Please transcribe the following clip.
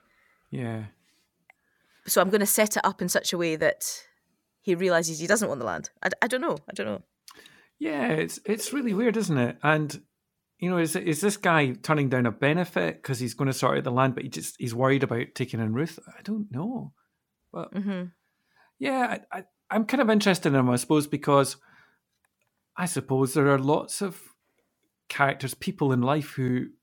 yeah so i'm going to set it up in such a way that he realizes he doesn't want the land i, I don't know i don't know. Yeah, it's it's really weird, isn't it? And you know, is is this guy turning down a benefit because he's going to sort out the land, but he just he's worried about taking in Ruth? I don't know. Well, mm-hmm. yeah, I, I, I'm kind of interested in him, I suppose, because I suppose there are lots of characters, people in life who